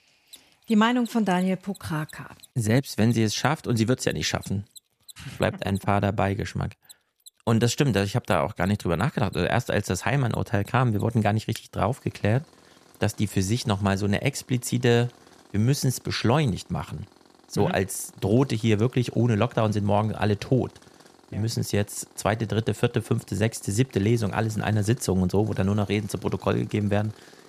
Die Meinung von Daniel Pokraka. Selbst wenn sie es schafft, und sie wird es ja nicht schaffen, bleibt ein fader Beigeschmack. Und das stimmt, ich habe da auch gar nicht drüber nachgedacht. Erst als das Heimann-Urteil kam, wir wurden gar nicht richtig geklärt, dass die für sich nochmal so eine explizite, wir müssen es beschleunigt machen. So mhm. als drohte hier wirklich ohne Lockdown sind morgen alle tot. Ja. Wir müssen es jetzt zweite, dritte, vierte, fünfte, sechste, siebte Lesung, alles in einer Sitzung und so, wo dann nur noch Reden zu Protokoll gegeben werden.